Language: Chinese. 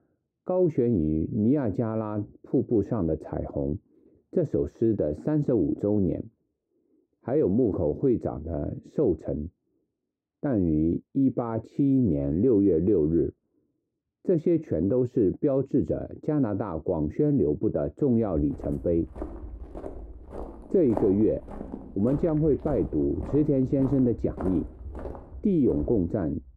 《高悬于尼亚加拉瀑布上的彩虹》这首诗的三十五周年，还有木口会长的寿辰，但于一八七一年六月六日。这些全都是标志着加拿大广宣流布的重要里程碑。这一个月，我们将会拜读池田先生的讲义，地《地涌共赞